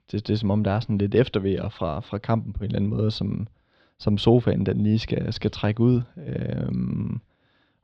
det, det er som om, der er sådan lidt eftervejr fra, fra kampen på en eller anden måde, som, som sofaen den lige skal, skal trække ud øh,